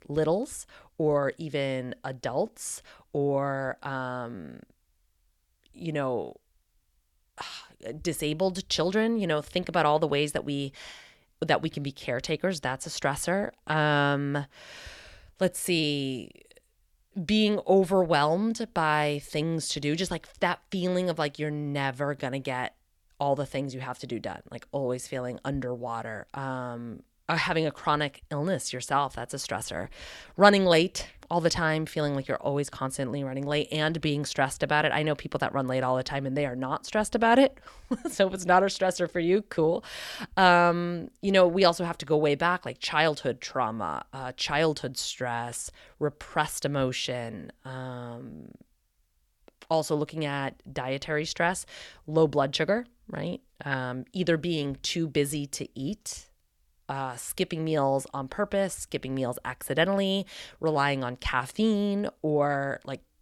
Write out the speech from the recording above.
littles or even adults or, um, you know, disabled children, you know, think about all the ways that we that we can be caretakers that's a stressor um let's see being overwhelmed by things to do just like that feeling of like you're never going to get all the things you have to do done like always feeling underwater um Having a chronic illness yourself, that's a stressor. Running late all the time, feeling like you're always constantly running late and being stressed about it. I know people that run late all the time and they are not stressed about it. so if it's not a stressor for you, cool. Um, you know, we also have to go way back like childhood trauma, uh, childhood stress, repressed emotion. Um, also looking at dietary stress, low blood sugar, right? Um, either being too busy to eat. Uh, skipping meals on purpose skipping meals accidentally relying on caffeine or like